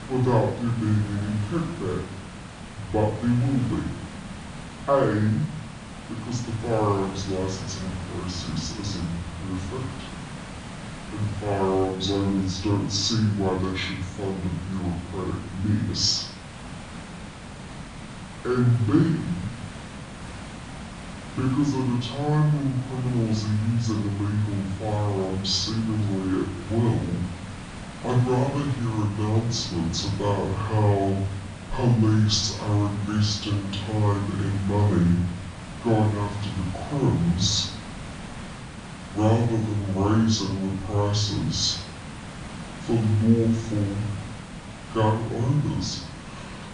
without there being any kickback. But there will be. A, because the firearms licensing process is imperfect and firearms owners don't see why they should fund a bureaucratic mess. And B, because at a time when criminals are using illegal firearms seemingly at will, I'd rather hear announcements about how police are investing time and money going after the crims, rather than raising the prices for lawful gun owners.